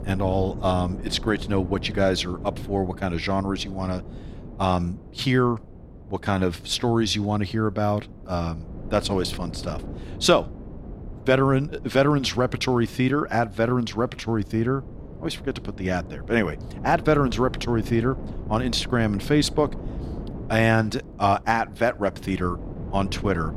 and all um, it's great to know what you guys are up for what kind of genres you want to um, hear what kind of stories you want to hear about? Um, that's always fun stuff. So, veteran Veterans Repertory Theater at Veterans Repertory Theater. I always forget to put the ad there, but anyway, at Veterans Repertory Theater on Instagram and Facebook, and uh, at Vet Rep Theater on Twitter.